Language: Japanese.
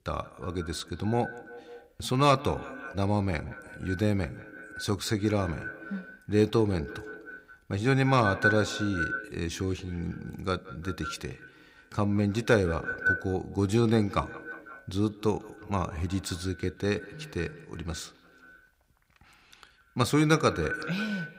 たわけですけどもその後生麺ゆで麺即席ラーメン、うん、冷凍麺と、まあ、非常にまあ新しい商品が出てきて。乾麺自体はここ50年間ずっとまあ減り続けてきておりますまあ、そういう中で